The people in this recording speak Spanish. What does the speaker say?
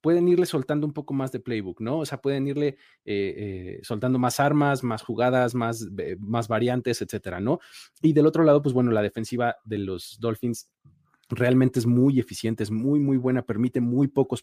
pueden irle soltando un poco más de playbook, ¿no? O sea, pueden irle eh, eh, soltando más armas, más jugadas, más, eh, más variantes, etcétera, ¿no? Y del otro lado, pues bueno, la defensiva de los Dolphins. Realmente es muy eficiente, es muy muy buena, permite muy pocos